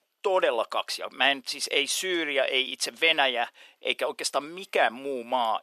todella kaksi ja mä en, siis ei Syyria, ei itse Venäjä eikä oikeastaan mikään muu maa,